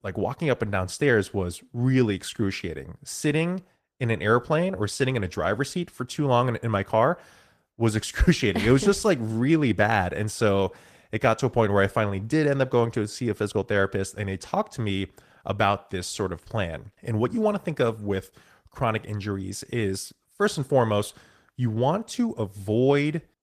like walking up and down stairs was really excruciating sitting in an airplane or sitting in a driver's seat for too long in, in my car was excruciating it was just like really bad and so it got to a point where i finally did end up going to see a physical therapist and they talked to me about this sort of plan. And what you want to think of with chronic injuries is first and foremost, you want to avoid